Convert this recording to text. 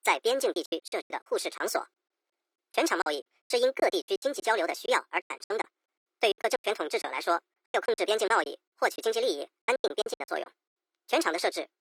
在边境地区设置的互市场所。全场贸易是因各地区经济交流的需要而产生的，对于各政权统治者来说，还有控制边境贸易、获取经济利益、安定边境的作用。全场的设置